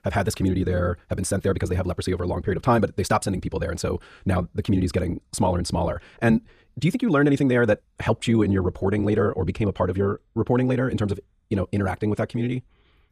have had this community there have been sent there because they have leprosy over a long period of time but they stopped sending people there and so now the community is getting smaller and smaller and do you think you learned anything there that helped you in your reporting later or became a part of your reporting later in terms of you know interacting with that community